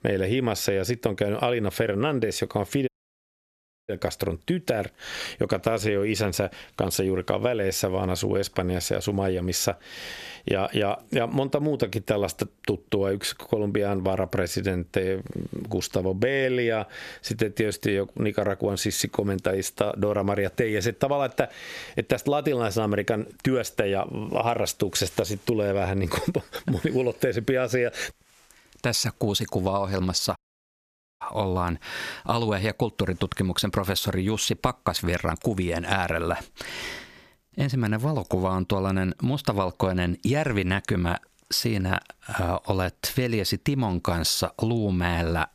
meille, himassa ja sitten on käynyt Alina Fernandez, joka on Fidel Castron tytär, joka taas ei ole isänsä kanssa juurikaan väleissä, vaan asuu Espanjassa ja asuu Mayamissa. Ja, ja, ja, monta muutakin tällaista tuttua. Yksi Kolumbian varapresidentti Gustavo Belia, ja sitten tietysti jo Nicaraguan sissikomentajista Dora Maria Tei. Ja sitten tavallaan, että, että tästä latinalaisen Amerikan työstä ja harrastuksesta sitten tulee vähän niin kuin asia. Tässä kuusi kuvaohjelmassa ollaan alue- ja kulttuuritutkimuksen professori Jussi Pakkasverran kuvien äärellä. Ensimmäinen valokuva on tuollainen mustavalkoinen järvinäkymä, siinä olet veljesi Timon kanssa luumäällä